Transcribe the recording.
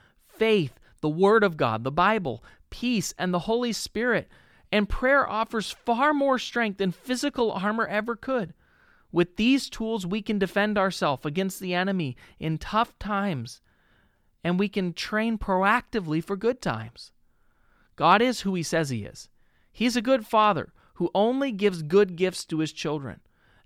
faith, the Word of God, the Bible, peace, and the Holy Spirit. And prayer offers far more strength than physical armor ever could. With these tools, we can defend ourselves against the enemy in tough times, and we can train proactively for good times. God is who He says He is. He's a good father who only gives good gifts to His children.